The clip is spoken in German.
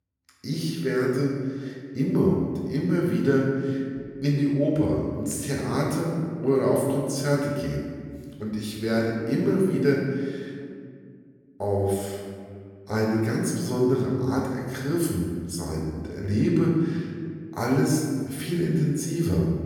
Ich werde immer und immer wieder in die Oper, ins Theater oder auf Konzerte gehen. Und ich werde immer wieder auf eine ganz besondere Art ergriffen sein und erlebe alles viel intensiver,